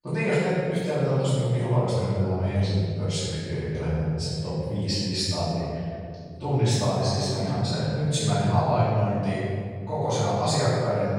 mut niin, jos me yhteenvetona tuosta niinku kilpailusta, niin kun mennään Helsingin pörssin yhtiöihin vielä meidän sen top 5 listaan, niin tunnistaa, niin siis no ihan se lyntsimäinen havainnointi, Kokosena asiakkaiden